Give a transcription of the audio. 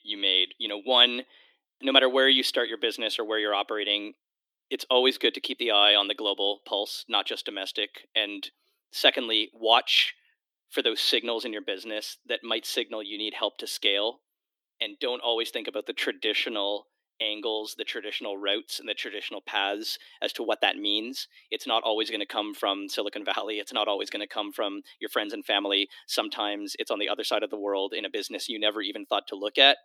you made you know one no matter where you start your business or where you're operating it's always good to keep the eye on the global pulse not just domestic and secondly watch for those signals in your business that might signal you need help to scale. And don't always think about the traditional angles, the traditional routes, and the traditional paths as to what that means. It's not always going to come from Silicon Valley. It's not always going to come from your friends and family. Sometimes it's on the other side of the world in a business you never even thought to look at,